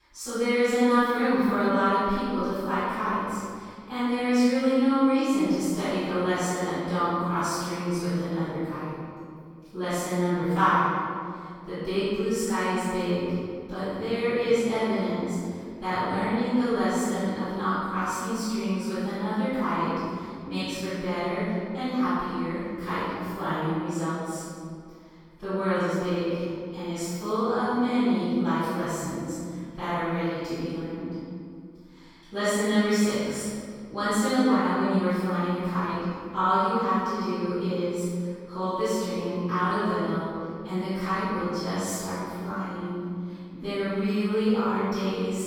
so there is enough room for a lot of people to fly kites, and there is really no reason to study the lesson of don't cross strings with another kite. Lesson number five. The big blue sky is big, but there is evidence that learning the lesson of not crossing strings with another kite makes for better. And happier kite flying results. The world is big and is full of many life lessons that are ready to be learned. Lesson number six. Once in a while, when you are flying a kite, all you have to do is hold the string out a little and the kite will just start flying. There really are days